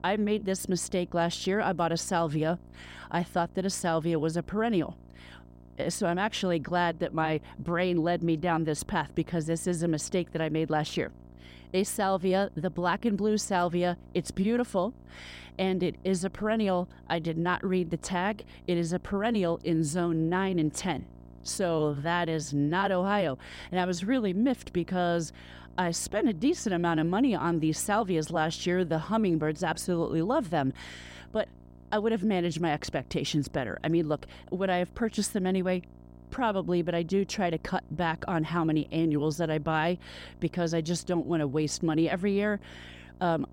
I made this mistake last year. I bought a salvia. I thought that a salvia was a perennial. So I'm actually glad that my brain led me down this path because this is a mistake that I made last year. A salvia, the black and blue salvia, it's beautiful and it is a perennial. I did not read the tag. It is a perennial in zone nine and 10. So that is not Ohio. And I was really miffed because I spent a decent amount of money on these salvias last year. The hummingbirds absolutely love them. But I would have managed my expectations better. I mean, look, would I have purchased them anyway? Probably, but I do try to cut back on how many annuals that I buy because I just don't want to waste money every year. Um,